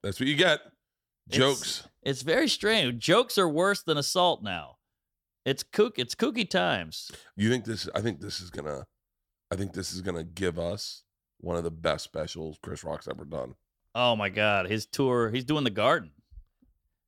That's what you get. Jokes. It's, it's very strange. Jokes are worse than assault now. It's kook, it's kooky times. You think this I think this is gonna I think this is gonna give us one of the best specials Chris Rock's ever done. Oh my god. His tour, he's doing the garden.